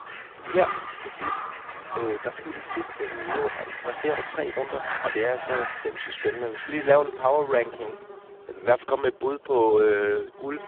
her til sidst øh, Der skal vi lige sætte en, Nu resterer der tre runder Og det er så sindssygt spændende Vi skal lige lave en power ranking I hvert fald komme med et bud på øh, Guld,